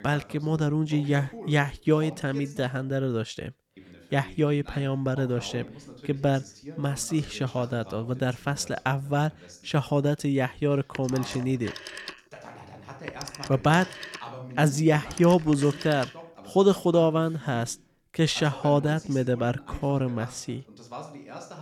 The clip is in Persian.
بلکه ما در اونجا یح... یحیای تعمید تمید دهنده رو داشتیم یحیای پیامبره داشتیم که بر مسیح شهادت داد و در فصل اول شهادت یحیی رو کامل شنیدیم و بعد از یحیا بزرگتر خود خداوند هست که شهادت مده بر کار مسیح